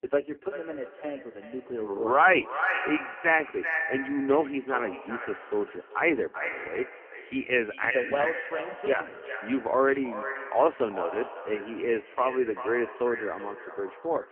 It's like you're putting him in a tank with a nuclear. Right. Exactly. And you know he's not a useless soldier either, by the way. He is he's actually... a well-trained soldier. Yeah. You've already also noticed that he is probably the greatest soldier amongst the Bridge Four.